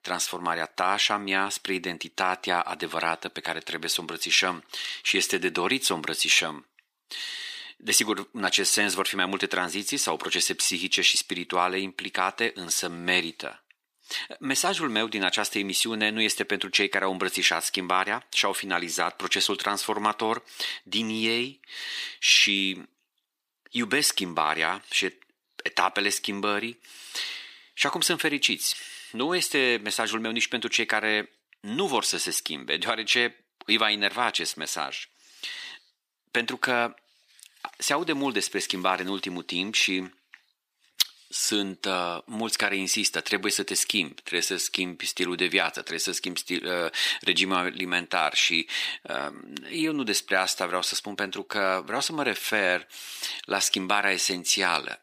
Transformarea ta și a mea spre identitatea adevărată pe care trebuie să o îmbrățișăm și este de dorit să o îmbrățișăm. Desigur, în acest sens vor fi mai multe tranziții sau procese psihice și spirituale implicate, însă merită. Mesajul meu din această emisiune nu este pentru cei care au îmbrățișat schimbarea și au finalizat procesul transformator din ei și iubesc schimbarea și etapele schimbării și acum sunt fericiți. Nu este mesajul meu nici pentru cei care nu vor să se schimbe, deoarece îi va enerva acest mesaj. Pentru că se aude mult despre schimbare în ultimul timp și sunt uh, mulți care insistă, trebuie să te schimbi, trebuie să schimbi stilul de viață, trebuie să schimbi uh, regimul alimentar și uh, eu nu despre asta vreau să spun pentru că vreau să mă refer la schimbarea esențială